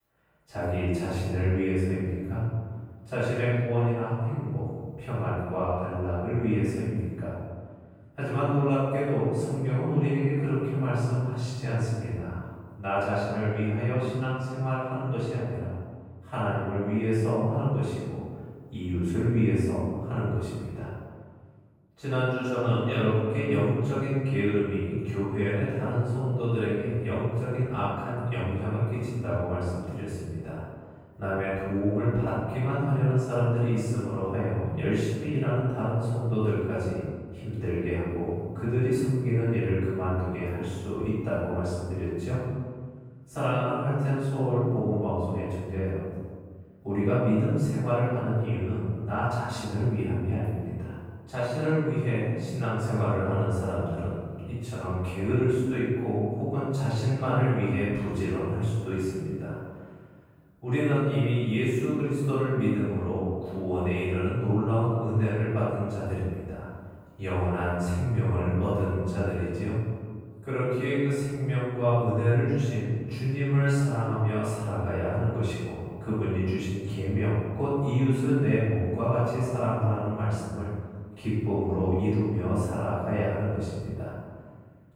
자기 자신을 위해서입니까? 자신의 구원이나 행복, 평안과 안락을 위해서입니까? 하지만 놀랍게도 성경은 우리에게 그렇게 말씀하시지 않습니다. 나 자신을 위하여 신앙생활 하는 것이 아니라 하나님을 위해서 하는 것이고 이웃을 위해서 하는 것입니다. 지난주 저는 여러분께 영적인 게으름이 교회 안에 다른 성도들에게 영적인 악한 영향을 끼친다고 말씀드렸습니다. 남의 도움을 받기만 하려는 사람들이 있음으로 하여 열심히 일하는 다른 성도들까지 힘들게 하고 그들이 섬기는 일을 그만두게 할수 있다고 말씀드렸죠. 사랑하는 할텐서울 보건방송의 청자 여러분 우리가 믿음 생활을 하는 이유는 나 자신을 위함이 아닙니다. 자신을 위해 신앙 생활을 하는 사람들은 이처럼 게으를 수도 있고 혹은 자신만을 위해 부지런할 수도 있습니다. 우리는 이미 예수 그리스도를 믿음으로 구원에 이르는 놀라운 은혜를 받은 자들입니다. 영원한 생명을 얻은 자들이지요. 그렇기에 그 생명과 은혜를 주신 주님을 사랑하며 살아가야 하는 것이고, 그분이 주신 계명, 곧 이웃을 내 몸과 같이 사랑하라는 말씀을 기쁨으로 이루며 살아가야 하는 것입니다.